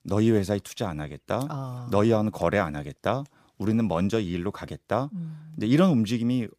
너희 회사에 투자 안 하겠다. 아. 너희와는 거래 안 하겠다. 우리는 먼저 이 일로 가겠다. 음. 근데 이런 움직임이